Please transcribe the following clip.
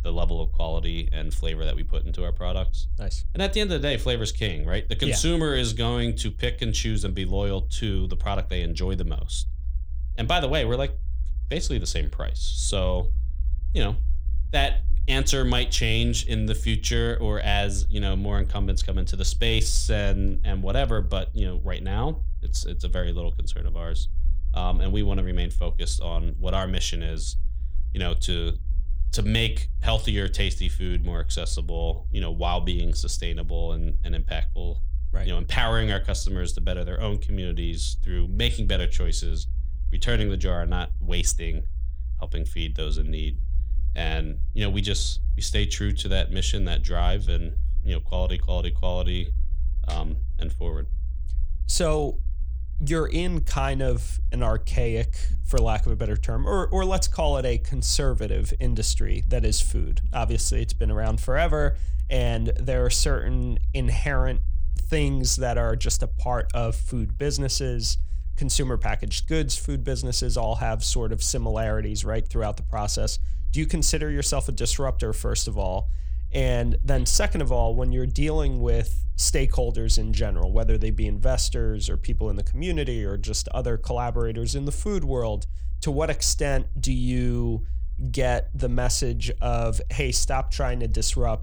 the level of quality and flavor that we put into our products. Nice. And at the end of the day, flavor's king, right? The consumer yeah. is going to pick and choose and be loyal to the product they enjoy the most. And by the way, we're like basically the same price. So, you know, that answer might change in the future or as, you know, more incumbents come into the space and and whatever, but you know, right now it's it's a very little concern of ours, um, and we want to remain focused on what our mission is, you know, to to make healthier, tasty food more accessible, you know, while being sustainable and, and impactful, right. you know, empowering our customers to better their own communities through making better choices, returning the jar, not wasting, helping feed those in need, and you know, we just we stay true to that mission, that drive, and you know, quality, quality, quality, um, and forward. So. You're in kind of an archaic, for lack of a better term, or, or let's call it a conservative industry that is food. Obviously, it's been around forever, and there are certain inherent things that are just a part of food businesses. Consumer packaged goods, food businesses all have sort of similarities right throughout the process. Do you consider yourself a disruptor, first of all? And then, second of all, when you're dealing with stakeholders in general whether they be investors or people in the community or just other collaborators in the food world to what extent do you get the message of hey stop trying to